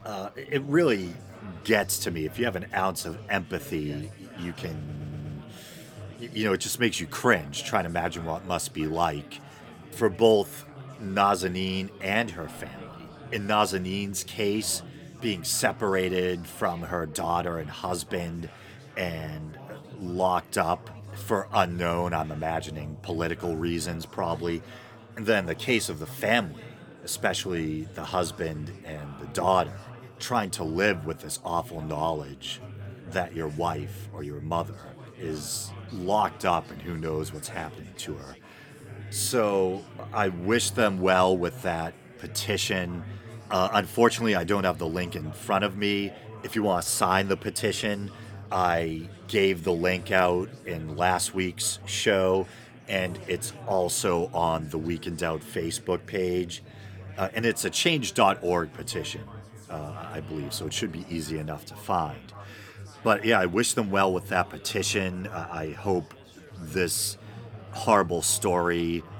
uh, it really. Gets to me. If you have an ounce of empathy, you can, you know, it just makes you cringe trying to imagine what it must be like for both Nazanin and her family. In Nazanin's case, being separated from her daughter and husband, and locked up for unknown—I'm imagining political reasons, probably. And then the case of the family, especially the husband and the daughter trying to live with this awful knowledge that your wife or your mother is locked up and who knows what's happening to her so i wish them well with that petition uh, unfortunately i don't have the link in front of me if you want to sign the petition i gave the link out in last week's show and it's also on the weekend out facebook page uh, and it's a change.org petition uh, I believe. So it should be easy enough to find. But yeah, I wish them well with that petition. I hope this horrible story